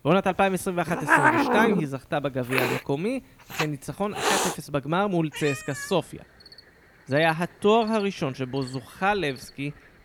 בעונת 2021-2022 היא זכתה בגביע המקומי, אחרי ניצחון 1-0 בגמר מול צייסקה סופיה. זה היה התואר הראשון שבו זוכה לבסקי